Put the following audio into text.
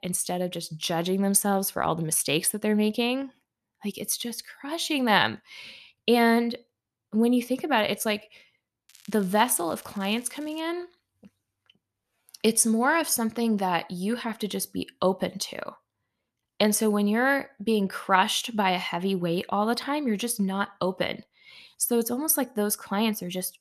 instead of just judging themselves for all the mistakes that they're making. Like it's just crushing them. And when you think about it, it's like the vessel of clients coming in it's more of something that you have to just be open to. And so, when you're being crushed by a heavy weight all the time, you're just not open. So, it's almost like those clients are just